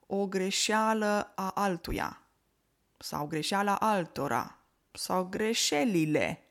o greșeală a altuia. Sau greșeala altora, sau greșelile